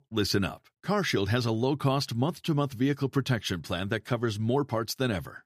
listen up. CarShield has a low-cost month-to-month vehicle protection plan that covers more parts than ever.